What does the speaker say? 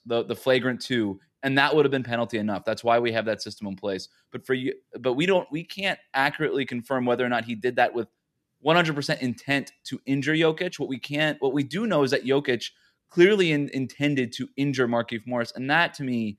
the, the flagrant two, and that would have been penalty enough. That's why we have that system in place. But for you, but we don't—we can't accurately confirm whether or not he did that with 100 percent intent to injure Jokic. What we can't—what we do know is that Jokic clearly in, intended to injure Marquise Morris, and that to me.